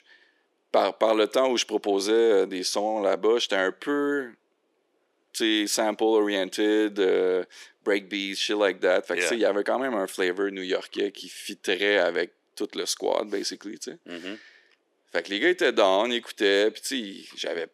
par, par le temps où je proposais des sons là-bas, j'étais un peu t'sais, sample-oriented, uh, breakbeats, shit like that. Fait que yeah. il y avait quand même un flavor new yorkais qui fitterait avec tout le squad, basically. T'sais. Mm-hmm. Fait que les gars étaient down, on écoutait. J'avais.